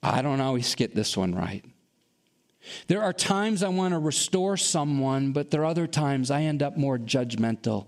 I don't always get this one right. There are times I want to restore someone, but there are other times I end up more judgmental